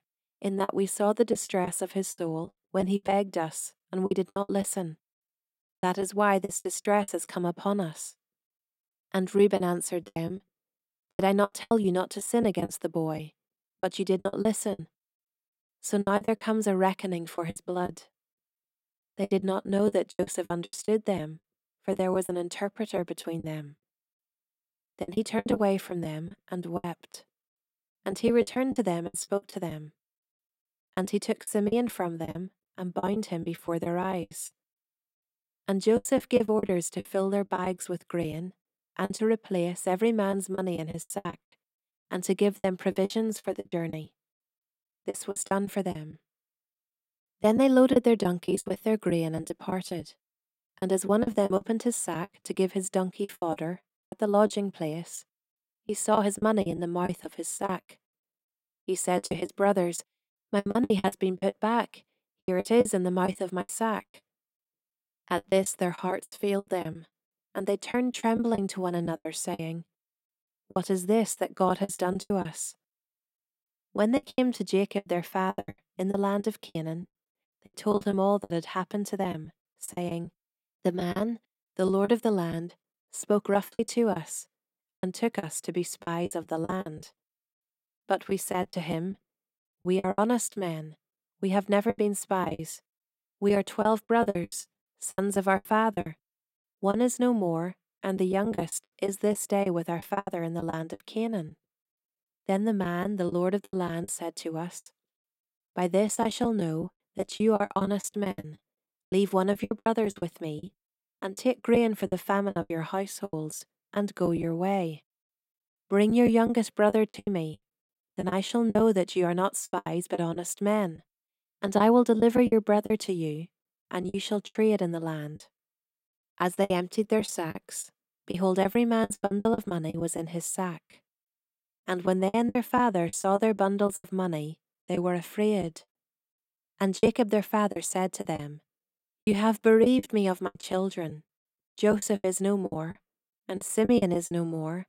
In that we saw the distress of his soul, when he begged us, and we did not listen. That is why this distress has come upon us. And Reuben answered them, Did I not tell you not to sin against the boy, but you did not listen? So now there comes a reckoning for his blood. They did not know that Joseph understood them, for there was an interpreter between them. Then he turned away from them and wept. And he returned to them and spoke to them. And he took Simeon from them, and bound him before their eyes. And Joseph gave orders to fill their bags with grain, and to replace every man's money in his sack, and to give them provisions for the journey. This was done for them. Then they loaded their donkeys with their grain and departed. And as one of them opened his sack to give his donkey fodder, at the lodging place, he saw his money in the mouth of his sack. He said to his brothers, my money has been put back, here it is in the mouth of my sack. At this their hearts failed them, and they turned trembling to one another, saying, What is this that God has done to us? When they came to Jacob their father, in the land of Canaan, they told him all that had happened to them, saying, The man, the Lord of the land, spoke roughly to us, and took us to be spies of the land. But we said to him, we are honest men. We have never been spies. We are twelve brothers, sons of our father. One is no more, and the youngest is this day with our father in the land of Canaan. Then the man, the lord of the land, said to us By this I shall know that you are honest men. Leave one of your brothers with me, and take grain for the famine of your households, and go your way. Bring your youngest brother to me. And I shall know that you are not spies but honest men, and I will deliver your brother to you, and you shall trade in the land. As they emptied their sacks, behold, every man's bundle of money was in his sack. And when they and their father saw their bundles of money, they were afraid. And Jacob their father said to them, You have bereaved me of my children. Joseph is no more, and Simeon is no more.